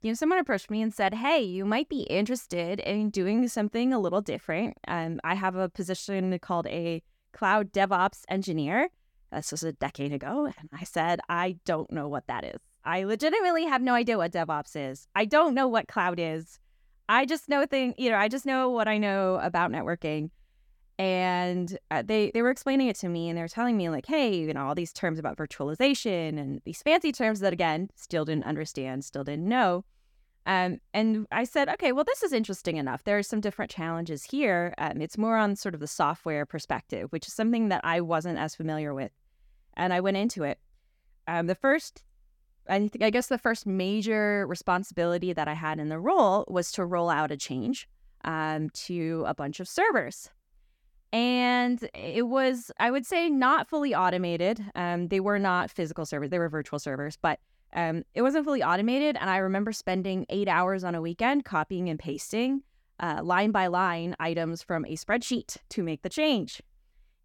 you know someone approached me and said hey you might be interested in doing something a little different um, i have a position called a cloud devops engineer this was a decade ago, and I said, "I don't know what that is. I legitimately have no idea what DevOps is. I don't know what cloud is. I just know thing. You know, I just know what I know about networking." And uh, they, they were explaining it to me, and they were telling me, like, "Hey, you know, all these terms about virtualization and these fancy terms that again still didn't understand, still didn't know." Um, and I said, "Okay, well, this is interesting enough. There are some different challenges here. Um, it's more on sort of the software perspective, which is something that I wasn't as familiar with." and i went into it um, the first i think i guess the first major responsibility that i had in the role was to roll out a change um, to a bunch of servers and it was i would say not fully automated um, they were not physical servers they were virtual servers but um, it wasn't fully automated and i remember spending eight hours on a weekend copying and pasting uh, line by line items from a spreadsheet to make the change